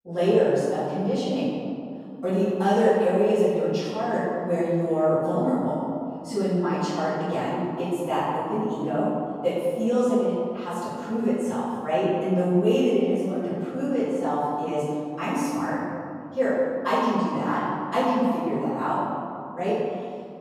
layers of conditioning or the other areas of your chart where you're vulnerable. So, in my chart, again, it's that open ego that feels like it has to prove itself, right? And the way that it has learned to prove itself is I'm smart. Here, I can do that. I can figure that out, right?